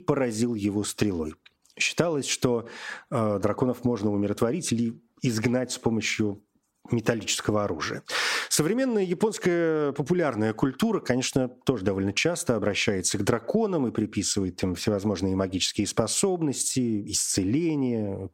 поразил его стрелой. Считалось, что драконов можно умиротворить или изгнать с помощью металлического оружия. Современная японская популярная культура, конечно, тоже довольно часто обращается к драконам и приписывает им всевозможные магические способности, исцеление,